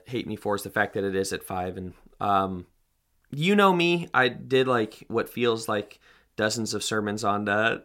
hate me for is the fact that it is at five, and um, you know me, I did like what feels like dozens of sermons on the,